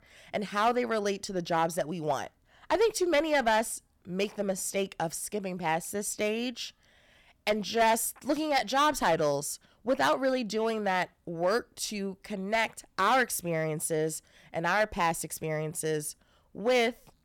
and how they relate to the jobs that we want. I think too many of us make the mistake of skipping past this stage and just looking at job titles without really doing that work to connect our experiences and our past experiences with